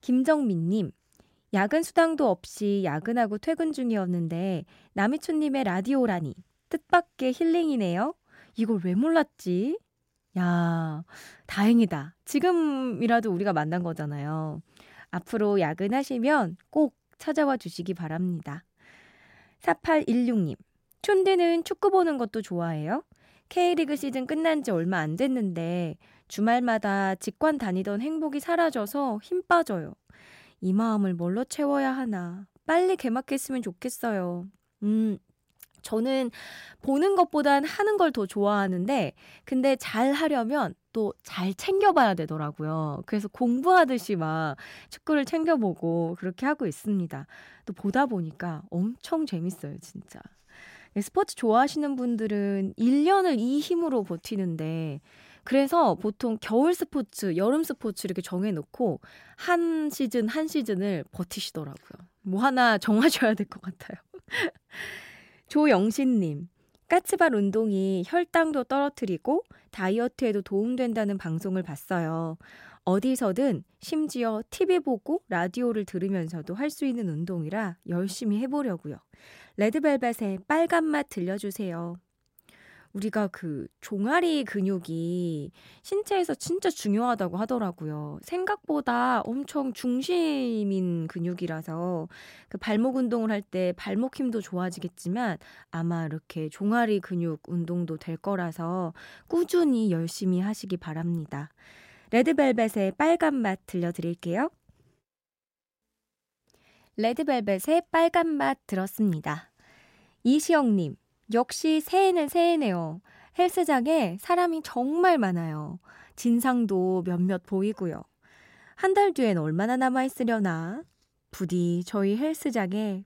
김정민님, 야근 수당도 없이 야근하고 퇴근 중이었는데 남이촌님의 라디오라니 뜻밖의 힐링이네요. 이걸 왜 몰랐지? 야, 다행이다. 지금이라도 우리가 만난 거잖아요. 앞으로 야근하시면 꼭 찾아와 주시기 바랍니다. 4816님, 촌디는 축구 보는 것도 좋아해요? K리그 시즌 끝난 지 얼마 안 됐는데, 주말마다 직관 다니던 행복이 사라져서 힘 빠져요. 이 마음을 뭘로 채워야 하나. 빨리 개막했으면 좋겠어요. 음, 저는 보는 것보단 하는 걸더 좋아하는데, 근데 잘 하려면, 또잘 챙겨봐야 되더라고요. 그래서 공부하듯이 막 축구를 챙겨보고 그렇게 하고 있습니다. 또 보다 보니까 엄청 재밌어요, 진짜. 스포츠 좋아하시는 분들은 1년을 이 힘으로 버티는데 그래서 보통 겨울 스포츠, 여름 스포츠 이렇게 정해놓고 한 시즌, 한 시즌을 버티시더라고요. 뭐 하나 정하셔야 될것 같아요. 조영신 님. 까치발 운동이 혈당도 떨어뜨리고 다이어트에도 도움된다는 방송을 봤어요. 어디서든 심지어 TV 보고 라디오를 들으면서도 할수 있는 운동이라 열심히 해보려고요. 레드벨벳의 빨간맛 들려주세요. 우리가 그 종아리 근육이 신체에서 진짜 중요하다고 하더라고요. 생각보다 엄청 중심인 근육이라서 그 발목 운동을 할때 발목 힘도 좋아지겠지만 아마 이렇게 종아리 근육 운동도 될 거라서 꾸준히 열심히 하시기 바랍니다. 레드벨벳의 빨간맛 들려드릴게요. 레드벨벳의 빨간맛 들었습니다. 이시영님. 역시 새해는 새해네요. 헬스장에 사람이 정말 많아요. 진상도 몇몇 보이고요. 한달 뒤엔 얼마나 남아있으려나? 부디 저희 헬스장에